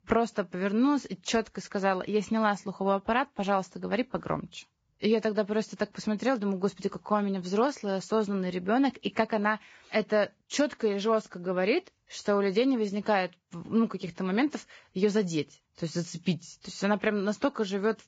просто повернулась и четко сказала, я сняла слуховой аппарат, пожалуйста, говори погромче. И я тогда просто так посмотрела, думаю, господи, какой у меня взрослый, осознанный ребенок, и как она это четко и жестко говорит, что у людей не возникает ну, каких-то моментов ее задеть. То есть, зацепить. То есть она прям настолько живет